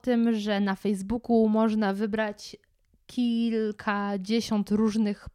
tym, że na Facebooku można wybrać kilkadziesiąt różnych